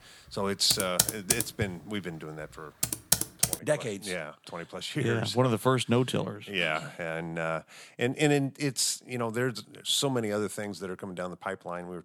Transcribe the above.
so it's uh it's been we've been doing that for Decades, plus, yeah, twenty plus years. Yeah, one of the first no tillers, yeah, and uh, and and it's you know there's so many other things that are coming down the pipeline.